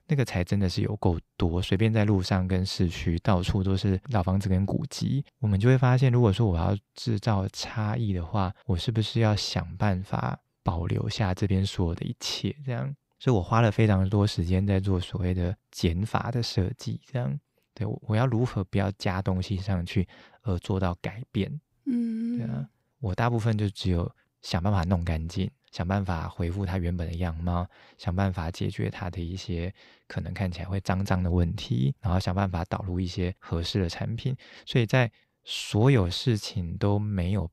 ，那个才真的是有够多。随便在路上跟市区到处都是老房子跟古籍我们就会发现，如果说我要制造差异的话，我是不是要想办法保留下这边所有的一切？这样，所以，我花了非常多时间在做所谓的减法的设计。这样，对我，我要如何不要加东西上去，而做到改变？嗯，对啊，我大部分就只有。想办法弄干净，想办法回复它原本的样貌，想办法解决它的一些可能看起来会脏脏的问题，然后想办法导入一些合适的产品。所以在所有事情都没有